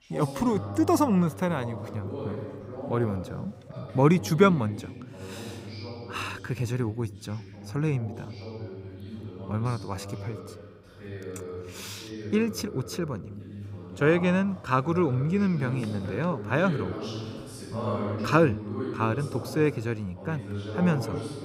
옆으로 뜯어서 먹는 스타일은 아니고 그냥 네. 머리 먼저 머리 주변 먼저 아, 그 계절이 오고 있죠 설레입니다 얼마나 더 맛있게 팔지 1757번님 저에게는 가구를 옮기는 병이 있는데요 바야흐로 어, 가을 가을은 독서의 계절이니까 하면서